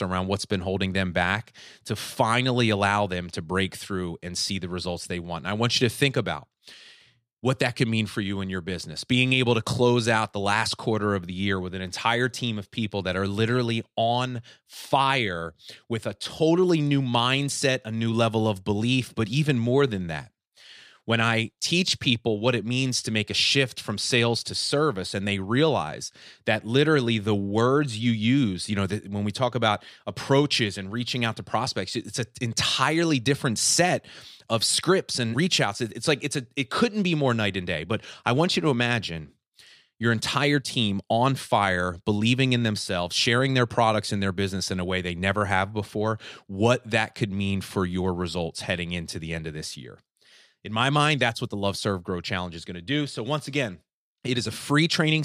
around what's been holding them back to finally allow them to break through and see the results they want and i want you to think about what that could mean for you and your business. Being able to close out the last quarter of the year with an entire team of people that are literally on fire with a totally new mindset, a new level of belief, but even more than that. When I teach people what it means to make a shift from sales to service, and they realize that literally the words you use, you know, when we talk about approaches and reaching out to prospects, it's an entirely different set of scripts and reach outs. It's like, it's a, it couldn't be more night and day, but I want you to imagine your entire team on fire, believing in themselves, sharing their products and their business in a way they never have before, what that could mean for your results heading into the end of this year. In my mind that's what the Love Serve Grow challenge is going to do. So once again, it is a free